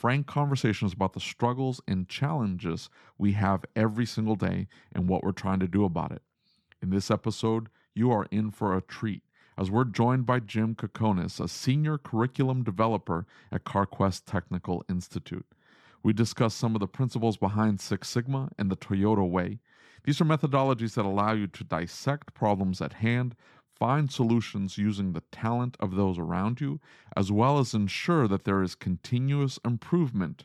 conversations about the struggles and challenges we have every single day and what we're trying to do about it. In this episode, you are in for a treat, as we're joined by Jim Kokonis, a senior curriculum developer at CarQuest Technical Institute. We discuss some of the principles behind Six Sigma and the Toyota Way. These are methodologies that allow you to dissect problems at hand. Find solutions using the talent of those around you, as well as ensure that there is continuous improvement